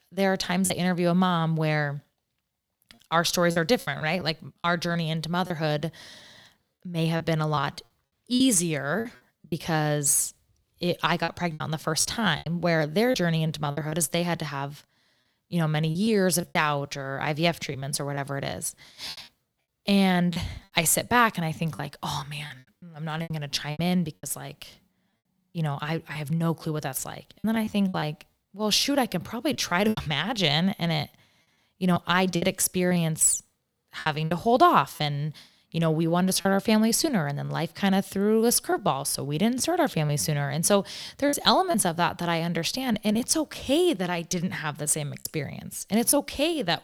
there are times I interview a mom where our stories are different, right? Like our journey into motherhood may have been a lot easier because it, I got pregnant on the first time where their journey into motherhood is they had to have, you know, many years of doubt or IVF treatments or whatever it is. And I sit back and I think like, oh man. I'm not even going to chime in because like you know I I have no clue what that's like. And then I think like, well, shoot, I can probably try to imagine and it you know, I did experience having to hold off and you know, we wanted to start our family sooner and then life kind of threw us curveball, so we didn't start our family sooner. And so there's elements of that that I understand and it's okay that I didn't have the same experience. And it's okay that